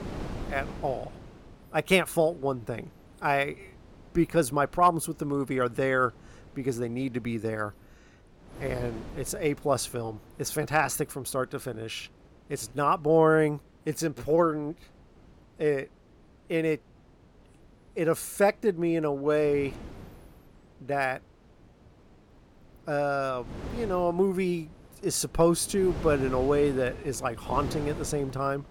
at all i can't fault one thing i because my problems with the movie are there because they need to be there and it's a an plus film it's fantastic from start to finish it's not boring it's important it and it it affected me in a way that uh, you know a movie is supposed to but in a way that is like haunting at the same time